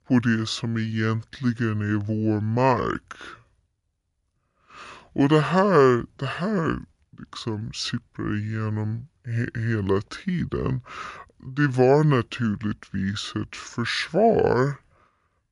på det som egentligen är vår mark. Och det här, det här liksom sipprar igenom he- hela tiden. Det var naturligtvis ett försvar.